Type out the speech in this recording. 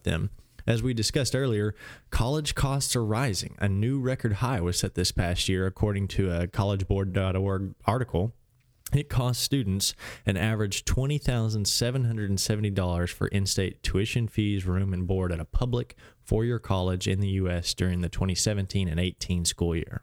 them as we discussed earlier college costs are rising a new record high was set this past year according to a collegeboard.org article it costs students an average $20,770 for in-state tuition fees room and board at a public Four year college in the US during the 2017 and 18 school year.